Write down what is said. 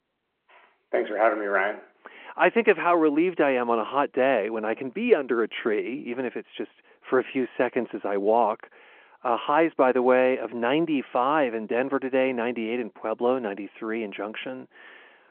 Thanks for having me, Ryan. I think of how relieved I am on a hot day when I can be under a tree, even if it's just for a few seconds as I walk. Uh, highs, by the way, of 95 in Denver today, 98 in Pueblo, 93 in Junction,